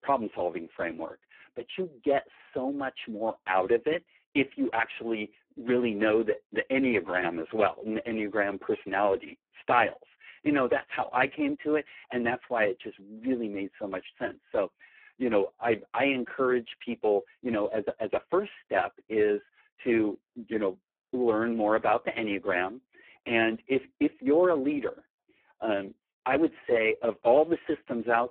solving framework but you get so much more out of it if you actually really know the, the enneagram as well and the enneagram personality styles you know that's how i came to it and that's why it just really made so much sense so you know i i encourage people you know as a, as a first step is to you know learn more about the enneagram and if if you're a leader um i would say of all the systems out